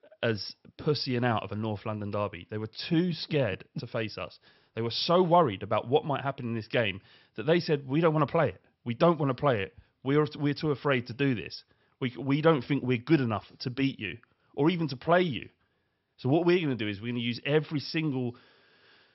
as pussying out of a North London derby. They were too scared to face us. They were so worried about what might happen in this game that they said, "We don't want to play it. We don't want to play it. We are we're too afraid to do this. We we don't think we're good enough to beat you, or even to play you." So what we're going to do is we're going to use every single.